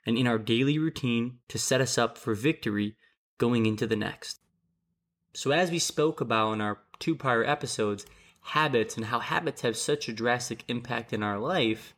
and in our daily routine to set us up for victory going into the next. So, as we spoke about in our two prior episodes, Habits and how habits have such a drastic impact in our life,